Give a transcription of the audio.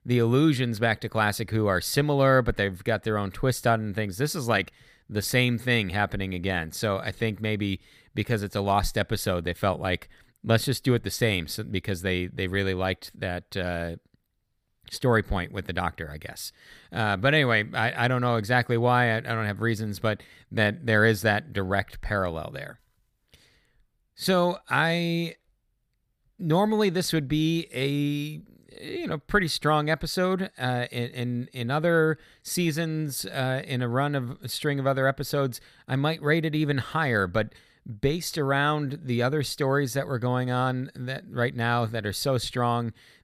the allusions back to classic who are similar but they've got their own twist on things this is like the same thing happening again so i think maybe because it's a lost episode they felt like let's just do it the same so, because they, they really liked that uh, story point with the doctor i guess uh, but anyway I, I don't know exactly why I, I don't have reasons but that there is that direct parallel there so I normally this would be a you know, pretty strong episode uh, in, in, in other seasons, uh, in a run of a string of other episodes, I might rate it even higher. but based around the other stories that were going on that right now that are so strong,